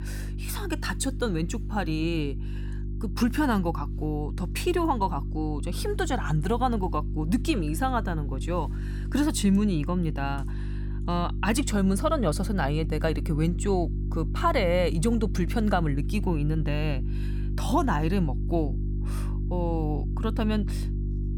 이상하게 다쳤던 왼쪽 팔이 그 불편한 것 같고 더 필요한 것 같고 좀 힘도 잘안 들어가는 것 같고 느낌이 이상하다는 거죠 그래서 질문이 이겁니다 어~ 아직 젊은 3 6살 나이에 내가 이렇게 왼쪽 그 팔에 이 정도 불편감을 느끼고 있는데 더 나이를 먹고 어~ 그렇다면